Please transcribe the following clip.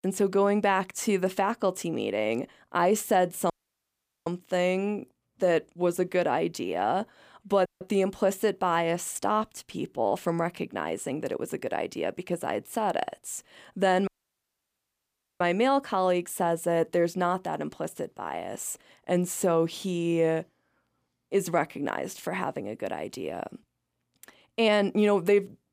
And so going back to the faculty meeting, I said something that was a good idea, but the implicit bias stopped people from recognizing that it was a good idea because I had said it. Then my male colleague says it, there's not that implicit bias, and so he is recognized for having a good idea. And you know, they've